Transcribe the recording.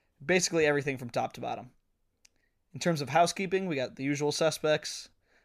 basically everything from top to bottom. In terms of housekeeping, we got the usual suspects.